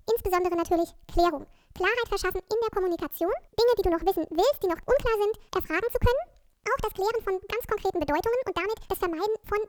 Insbesondere natürlich Klärung. Klarheit verschaffen in der Kommunikation. Dinge, die du noch wissen willst, die noch unklar sind, erfragen zu können. Auch das Klären von ganz konkreten Bedeutungen und damit das Vermeiden von